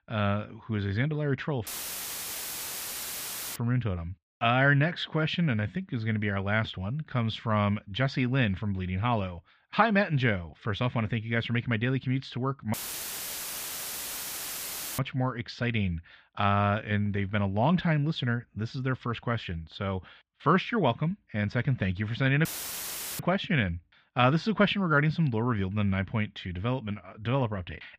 who is a Zandalari troll from Rune Totem our next question and i think is going to be our last one comes from jesse lynn from bleeding hollow hi matt and joe first off i want to thank you guys for making my daily commutes to work much more exciting uh, and they've been a long time listener this is their first question so first you're welcome and second thank you for sending a question in uh, this is a question regarding some lore revealed in the 9.2 development uh, developer update.